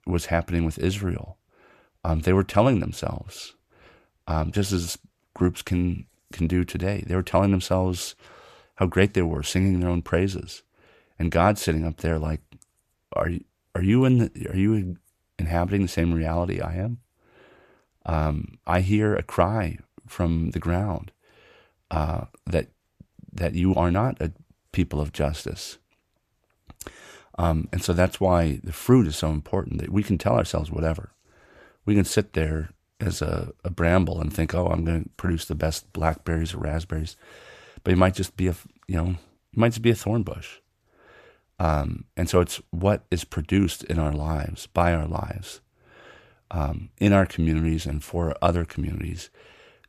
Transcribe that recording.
was happening with Israel. Um, they were telling themselves, um, just as. Groups can can do today. They were telling themselves how great they were, singing their own praises, and God sitting up there like, "Are you, are you in? The, are you inhabiting the same reality I am?" Um, I hear a cry from the ground uh, that that you are not a people of justice, um, and so that's why the fruit is so important. That we can tell ourselves whatever. We can sit there as a, a bramble and think oh i'm going to produce the best blackberries or raspberries but it might just be a you know it might just be a thorn bush um, and so it's what is produced in our lives by our lives um, in our communities and for other communities